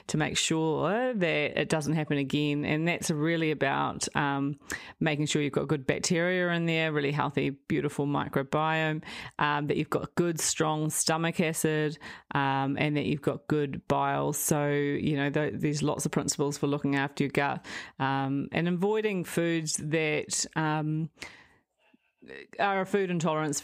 to make sure that it doesn't happen again and that's really about um, making sure you've got good bacteria in there really healthy beautiful microbiome um, that you've got good strong stomach acid um, and that you've got good bile, so you know th- there's lots of principles for looking after your gut um, and avoiding foods that um, are a food intolerance